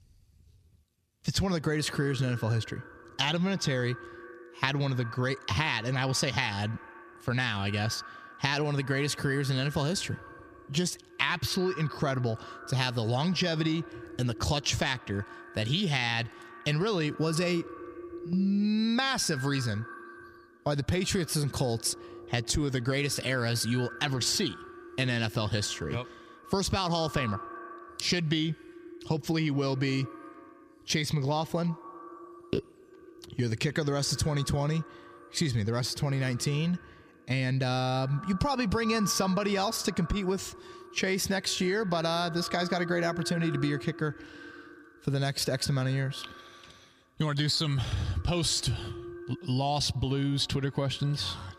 it's one of the greatest careers in NFL history. Adam and Terry had one of the great, had, and I will say had for now, I guess, had one of the greatest careers in NFL history. Just absolutely incredible to have the longevity and the clutch factor that he had, and really was a massive reason why the Patriots and Colts had two of the greatest eras you will ever see in NFL history. Nope. First bout Hall of Famer should be, hopefully, he will be Chase McLaughlin. You're the kicker the rest of 2020, excuse me, the rest of 2019. And um, you probably bring in somebody else to compete with Chase next year, but uh, this guy's got a great opportunity to be your kicker for the next X amount of years. You want to do some post-loss blues Twitter questions?